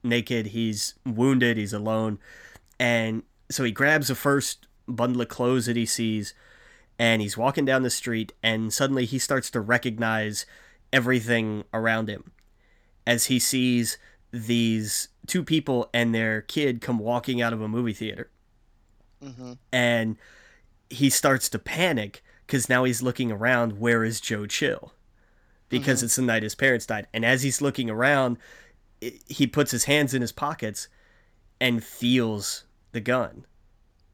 naked. He's wounded. He's alone. And so he grabs the first bundle of clothes that he sees and he's walking down the street. And suddenly he starts to recognize everything around him as he sees these two people and their kid come walking out of a movie theater. Mm -hmm. And he starts to panic because now he's looking around. Where is Joe Chill? Because mm-hmm. it's the night his parents died. And as he's looking around, it, he puts his hands in his pockets and feels the gun.